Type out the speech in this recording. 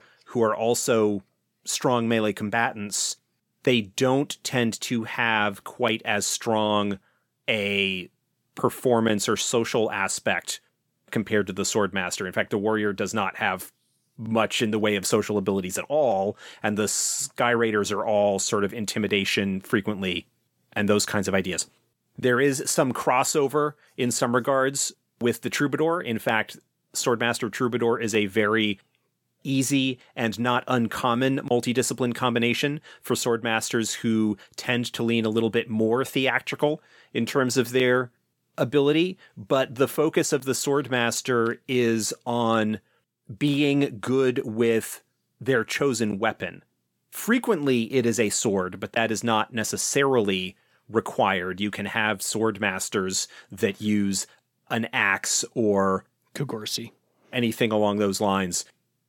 who are also strong melee combatants, they don't tend to have quite as strong a performance or social aspect compared to the Swordmaster. In fact, the warrior does not have much in the way of social abilities at all, and the Sky Raiders are all sort of intimidation frequently. And those kinds of ideas. There is some crossover in some regards with the troubadour. In fact, Swordmaster Troubadour is a very easy and not uncommon multidiscipline combination for Swordmasters who tend to lean a little bit more theatrical in terms of their ability. But the focus of the Swordmaster is on being good with their chosen weapon. Frequently, it is a sword, but that is not necessarily. Required. You can have sword masters that use an axe or Kagorsi. anything along those lines.